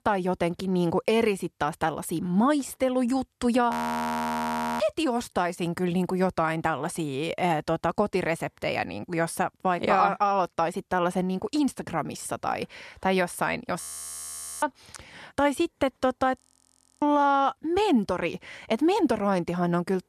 tai jotenkin niin kun, erisit taas tällaisia maistelujuttuja. heti ostaisin kyllä niin kun, jotain tällaisia äh, tota, kotireseptejä, niin, jossa vaikka a- aloittaisit tällaisen niin kun, Instagramissa tai, tai jossain, jossain, tällaisessa. Tai sitten, tota, että sulla mentori? Et mentorointihan on kyllä